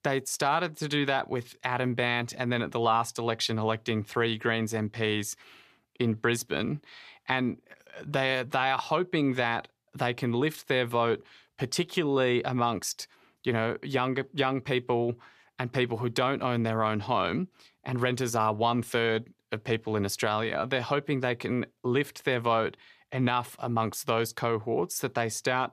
they started to do that with Adam Bant and then at the last election, electing three Greens MPs in Brisbane, and they are, they are hoping that they can lift their vote, particularly amongst you know young, young people and people who don't own their own home, and renters are one third of people in Australia. They're hoping they can lift their vote enough amongst those cohorts that they start